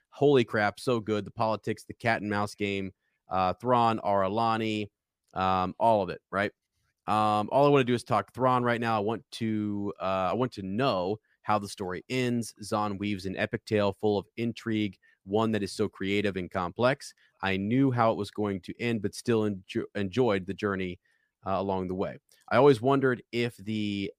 Holy crap, so good! The politics, the cat and mouse game, uh, Thrawn, Aralani, um, all of it. Right. Um, all I want to do is talk Thrawn right now. I want to uh, I want to know how the story ends. Zon weaves an epic tale full of intrigue, one that is so creative and complex. I knew how it was going to end, but still en- enjoyed the journey. Uh, along the way, I always wondered if the